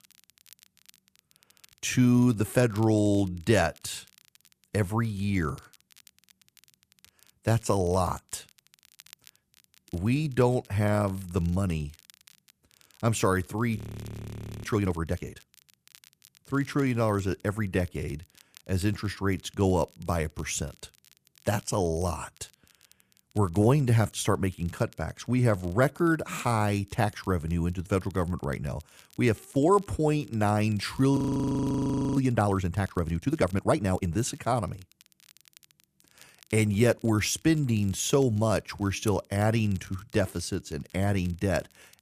to the federal debt every year. That's a lot. We don't have the money. I'm sorry, 3 trillion over a decade. $3 trillion every decade as interest rates go up by a percent. That's a lot. We're going to have to start making cutbacks. We have record high tax revenue into the federal government right now. We have $4.9 trillion in tax revenue to the government right now in this economy. And yet we're spending so much, we're still adding to deficits and adding debt.